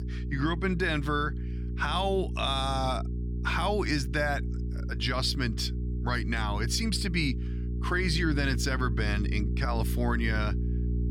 You grew up in Denver. How uh, how is that adjustment right now? It seems to be crazier than it's ever been in California